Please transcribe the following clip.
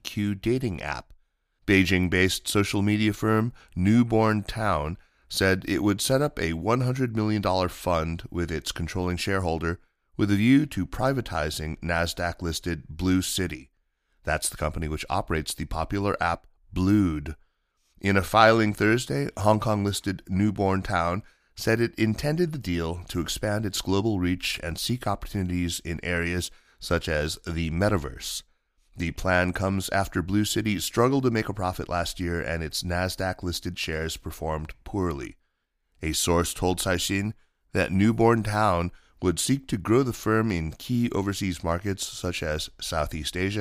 dating app. Beijing based social media firm Newborn Town said it would set up a $100 million fund with its controlling shareholder with a view to privatizing Nasdaq listed Blue City. That's the company which operates the popular app Blued. In a filing Thursday, Hong Kong listed Newborn Town said it intended the deal to expand its global reach and seek opportunities in areas such as the metaverse the plan comes after blue city struggled to make a profit last year and its nasdaq listed shares performed poorly a source told saishin that newborn town would seek to grow the firm in key overseas markets such as southeast